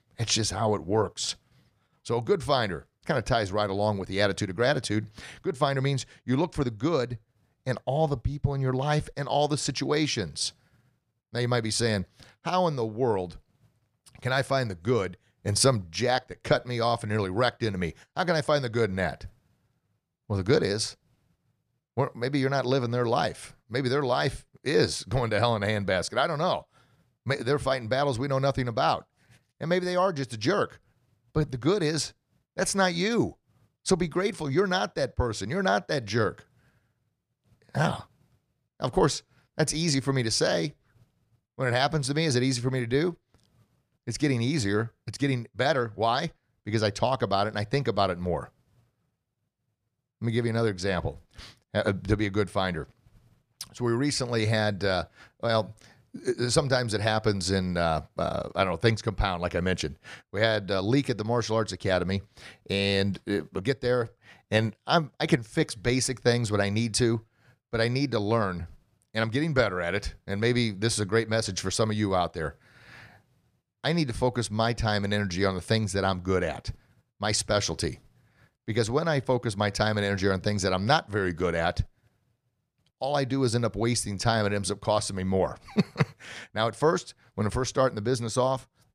It's just how it works. So, a good finder kind of ties right along with the attitude of gratitude. Good finder means you look for the good in all the people in your life and all the situations. Now, you might be saying, How in the world can I find the good? And some jack that cut me off and nearly wrecked into me. How can I find the good in that? Well, the good is well, maybe you're not living their life. Maybe their life is going to hell in a handbasket. I don't know. Maybe they're fighting battles we know nothing about. And maybe they are just a jerk. But the good is that's not you. So be grateful you're not that person. You're not that jerk. Yeah. Of course, that's easy for me to say. When it happens to me, is it easy for me to do? It's getting easier. It's getting better. Why? Because I talk about it and I think about it more. Let me give you another example to be a good finder. So, we recently had, uh, well, sometimes it happens in, uh, uh, I don't know, things compound, like I mentioned. We had a leak at the Martial Arts Academy, and it, we'll get there. And I'm, I can fix basic things when I need to, but I need to learn. And I'm getting better at it. And maybe this is a great message for some of you out there. I need to focus my time and energy on the things that I'm good at, my specialty. Because when I focus my time and energy on things that I'm not very good at, all I do is end up wasting time and it ends up costing me more. now, at first, when I first started the business off,